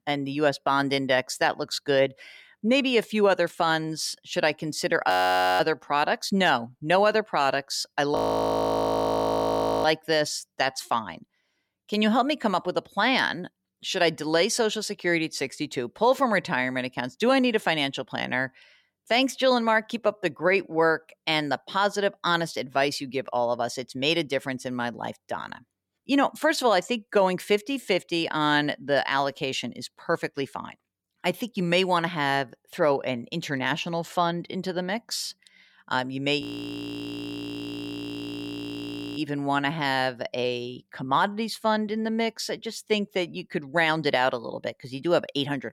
and the US bond index. That looks good. Maybe a few other funds. Should I consider other products? No, no other products. I like this. That's fine. Can you help me come up with a plan? Should I delay Social Security at 62? Pull from retirement accounts? Do I need a financial planner? Thanks, Jill and Mark. Keep up the great work and the positive, honest advice you give all of us. It's made a difference in my life, Donna you know first of all i think going 50-50 on the allocation is perfectly fine i think you may want to have throw an international fund into the mix um, you may even want to have a commodities fund in the mix i just think that you could round it out a little bit because you do have